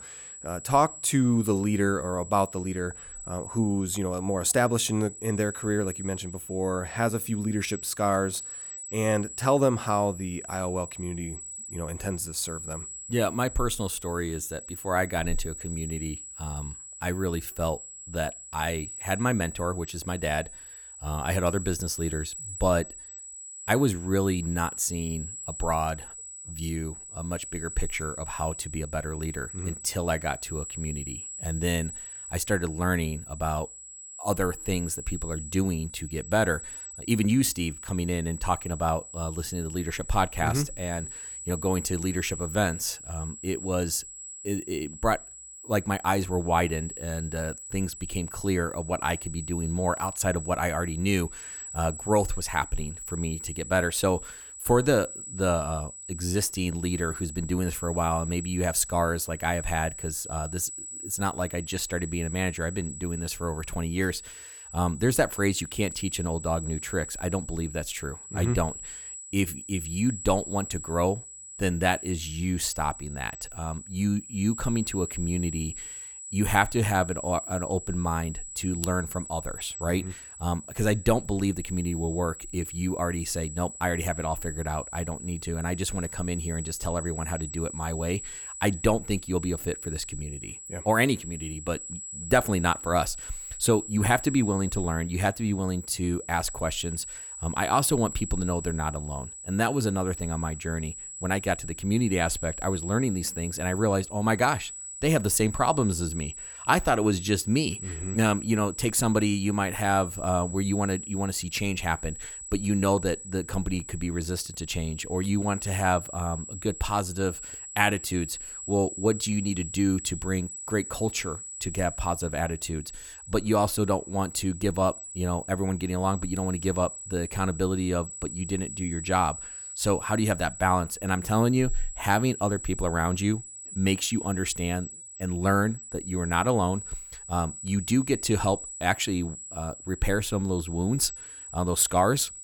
talk to the leader or about the leader uh, who's, you know, more established in, the, in their career, like you mentioned before, has a few leadership scars and tell them how the IOL community, you know, intends to serve them. Yeah, my personal story is that before I got into a community, um, I really felt that I had my mentor, which is my dad. Uh, I had other business leaders, but I was really not seeing a broad view, a much bigger picture of how to be a better leader mm-hmm. until I got to a community. And then I started learning about. Other things that people are doing to get better, uh, even you, Steve, coming in and talking about uh, listening to the leadership podcast mm-hmm. and you know going to leadership events, um, it was it, it brought like my eyes were widened and uh, things became clear of what I could be doing more outside of what I already knew. Uh, growth was happening for me to get better. So for the the uh, existing leader who's been doing this for a while, and maybe you have scars like I have had because uh, this it's not like i just started being a manager i've been doing this for over 20 years um, there's that phrase you can't teach an old dog new tricks i don't believe that's true mm-hmm. i don't if if you don't want to grow then that is you stopping that um, you you coming to a community you have to have an, an open mind to learn from others, right? Because mm-hmm. um, I don't believe the community will work if you already say, Nope, I already have it all figured out. I don't need to. And I just want to come in here and just tell everyone how to do it my way. I don't think you'll be a fit for this community yeah. or any community, but definitely not for us. So you have to be willing to learn. You have to be willing to ask questions. Um, I also want people to know they're not alone. And that was another thing on my journey. When I got to the community aspect, I was learning these things and I realized, Oh my gosh they have the same problems as me i thought it was just me mm-hmm. um, you know take somebody you might have uh, where you want to you want to see change happen but you know that the company could be resistant to change or you want to have um, a good positive attitudes well what do you need to do to bring great culture to get positive attitudes but you also don't want to give up you know everyone getting along but you don't want to give up the accountability of but you didn't do your job so how do you have that balance and i'm telling you having other people around you Makes you understand and learn that you are not alone. Um, you do get to help actually uh, repair some of those wounds, uh, those scars,